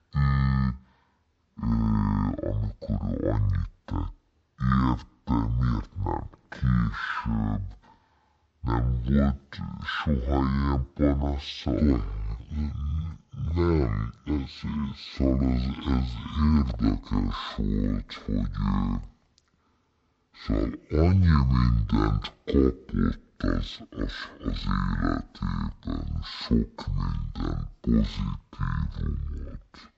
ő, ö, amikor ő annyit tett érte, miért nem később? Nem volt soha ilyen panasza? Nem, ez, szóval ez, ez érdekes volt, hogy szóval annyi mindent kapott az az, az életében, sok minden pozitívumot,